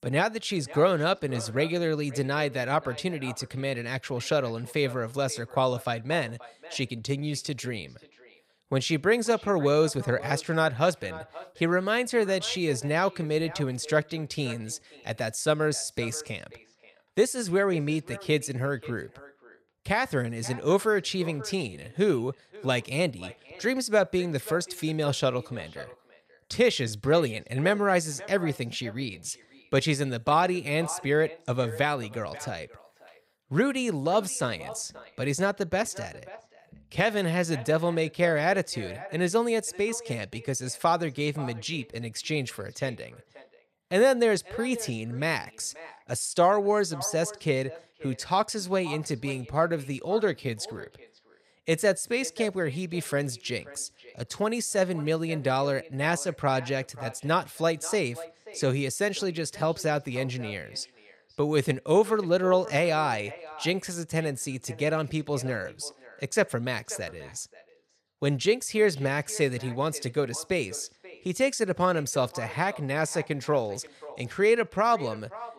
now that she's grown up and is regularly denied that opportunity to command an actual shuttle in favor of lesser qualified men, she continues to dream. When she brings up her woes with her astronaut husband, he reminds her that she is now committed to instructing teens at that summer's space camp. This is where we meet the kids in her group. Catherine is an overachieving teen who, like Andy, dreams about being the first female shuttle commander. Tish is brilliant and memorizes everything she reads, but she's in the body and spirit of a valley girl type. Rudy loves science, but he's not the best at it. Kevin has a devil may care attitude and is only at space camp because his father gave him a Jeep in exchange for attending. And then there's preteen Max. A Star Wars obsessed kid who talks his way into being part of the older kids group. It's at space camp where he befriends Jinx, a $27 million NASA project that's not flight safe, so he essentially just helps out the engineers. But with an over literal AI, Jinx has a tendency to get on people's nerves. Except for Max, that is. When Jinx hears Max say that he wants to go to space, he takes it upon himself to hack NASA controls and create a problem.